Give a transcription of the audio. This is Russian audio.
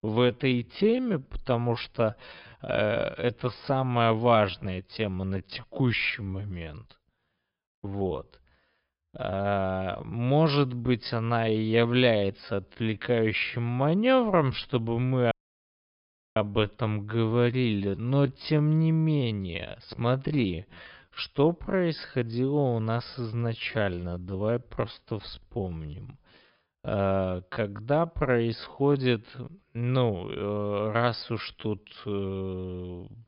в этой теме, потому что э, это самая важная тема на текущий момент, вот. Может быть, она и является отвлекающим маневром, чтобы мы об этом говорили. Но, тем не менее, смотри, что происходило у нас изначально. Давай просто вспомним. Когда происходит... Ну, раз уж тут